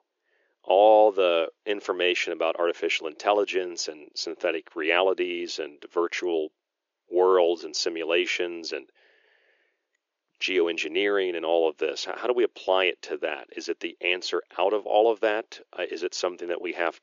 all the information about artificial intelligence and synthetic realities and virtual Worlds and simulations and geoengineering and all of this. How, how do we apply it to that? Is it the answer out of all of that? Uh, is it something that we have